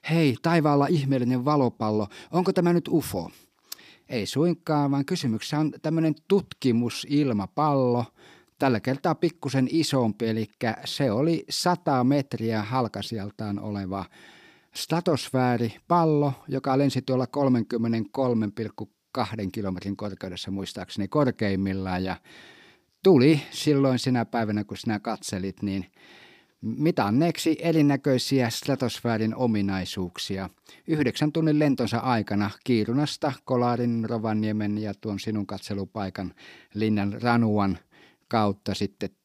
Hei, taivaalla ihmeellinen valopallo. Onko tämä nyt UFO? Ei suinkaan, vaan kysymyksessä on tämmöinen tutkimusilmapallo. Tällä kertaa pikkusen isompi, eli se oli 100 metriä halkasijaltaan oleva statosfääri pallo, joka lensi tuolla 33,2 kilometrin korkeudessa muistaakseni korkeimmillaan. Ja tuli silloin sinä päivänä, kun sinä katselit, niin mitanneeksi erinäköisiä stratosfäärin ominaisuuksia. Yhdeksän tunnin lentonsa aikana Kiirunasta, Kolaarin, Rovaniemen ja tuon sinun katselupaikan Linnan Ranuan kautta sitten